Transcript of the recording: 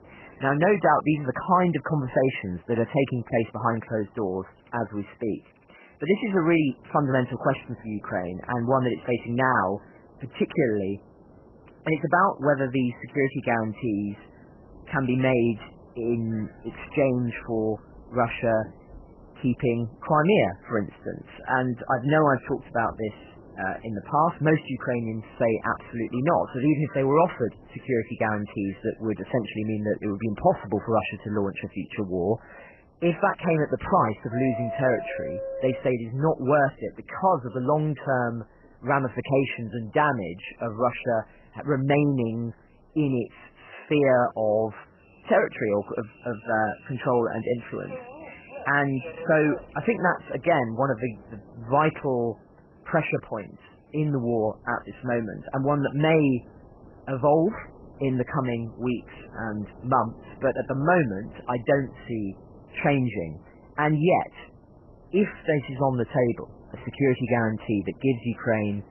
Now, no doubt these are the kind of conversations that are taking place behind closed doors as we speak. But this is a really fundamental question for Ukraine and one that it's facing now, particularly. And it's about whether these security guarantees can be made in exchange for Russia keeping Crimea, for instance. And I know I've talked about this. Uh, in the past, most Ukrainians say absolutely not. So, that even if they were offered security guarantees that would essentially mean that it would be impossible for Russia to launch a future war, if that came at the price of losing territory, they say it is not worth it because of the long term ramifications and damage of Russia remaining in its sphere of territory or of, of uh, control and influence. And so, I think that's again one of the, the vital. Pressure points in the war at this moment, and one that may evolve in the coming weeks and months. But at the moment, I don't see changing. And yet, if this is on the table, a security guarantee that gives Ukraine